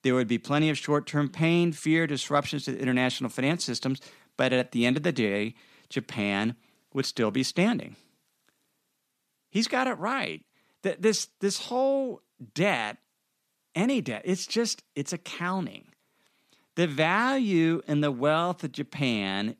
there would be plenty of short-term pain fear disruptions to the international finance systems but at the end of the day japan would still be standing he's got it right that this this whole debt any debt it's just it's accounting the value and the wealth of japan